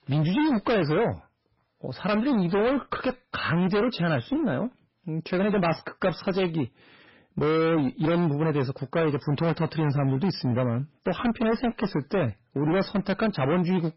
민주주의 국가에서요, 사람들의 이동을 그렇게 강제로 제한할 수 있나요? 최근에 이제 마스크값 사재기, 뭐 이런 부분에 대해서 국가에 이제 분통을 터트리는 사람들도 있습니다만, 또 한편을 생각했을 때 우리가 선택한 자본주의